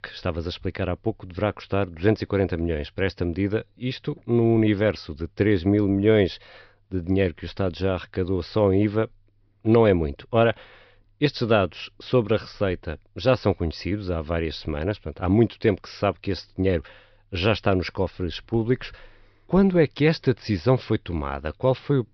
estavas a explicar há pouco, deverá custar 240 milhões para esta medida. Isto, no universo de 3 mil milhões de dinheiro que o Estado já arrecadou só em IVA, não é muito. Ora, estes dados sobre a receita já são conhecidos há várias semanas. Portanto, há muito tempo que se sabe que este dinheiro já está nos cofres públicos. Quando é que esta decisão foi tomada? Qual foi o